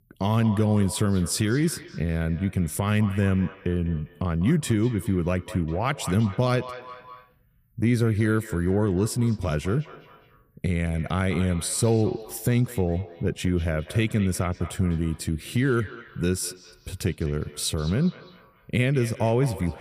ongoing sermon series and you can find them in on YouTube if you would like to watch them, but these are here for your listening pleasure. And I am so thankful that you have taken this opportunity to hear this particular sermon. And as always, if you